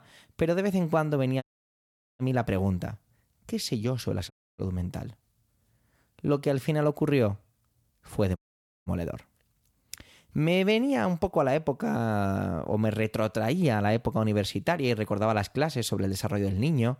pero de vez en cuando venía a mí la pregunta: ¿Qué sé yo sobre la salud mental? Lo que al final ocurrió fue demoledor. Me venía un poco a la época, o me retrotraía a la época universitaria y recordaba las clases sobre el desarrollo del niño,